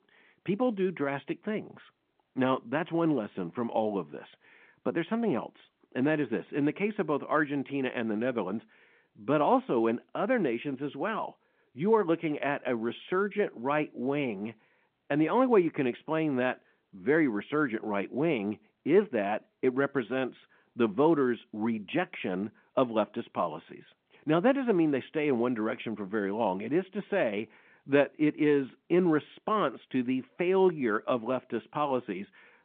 people do drastic things. Now, that's one lesson from all of this. But there's something else, and that is this. In the case of both Argentina and the Netherlands, but also in other nations as well, you are looking at a resurgent right wing. And the only way you can explain that. Very resurgent right wing is that it represents the voters' rejection of leftist policies. Now, that doesn't mean they stay in one direction for very long. It is to say that it is in response to the failure of leftist policies